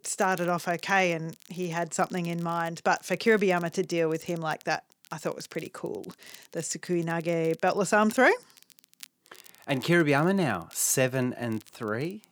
started off okay and he had something in mind, but for Kirabiyama to deal with him like that, I thought was pretty cool. The Sukui Nage beltless arm throw. And Kirabiyama now, seven and three.